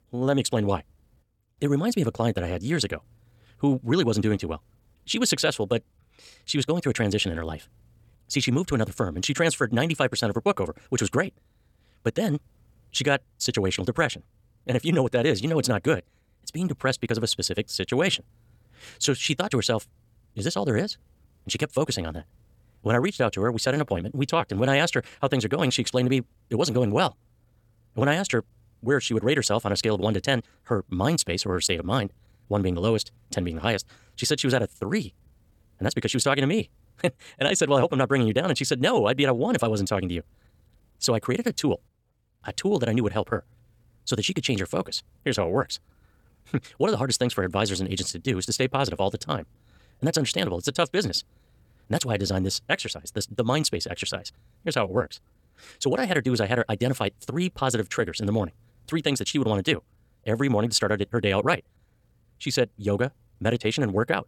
Let me explain why. It reminds me of a client that I had years ago who really wasn't doing too well. She was successful, but she was going through a transition in her life. See, she moved to another firm and she transferred 95% of her book over, which was great. But then she got situational depression. And if you know what that is, you know it's not good. It's being depressed because of a specific situation. So she thought to herself, is this all there is? And she kept focusing on that. When I reached out to her, we set an appointment, we talked. And when I asked her how things are going, she explained to me it wasn't going well. And when I asked her where she would rate herself on a scale of one to 10, her mind space or her state of mind, one being the lowest, 10 being the highest, she said she was at a three. And that's because she was talking to me. and I said, Well, I hope I'm not bringing you down. And she said, No, I'd be at a one if I wasn't talking to you. So, I created a tool, a tool that I knew would help her so that she could change her focus. Here's how it works. One of the hardest things for advisors and agents to do is to stay positive all the time. And that's understandable. It's a tough business. And that's why I designed this exercise, this, the mind space exercise. Here's how it works. So, what I had her do is I had her identify three positive triggers in the morning, three things that she would want to do. Every morning to start her day outright. She said yoga, meditation, and workout.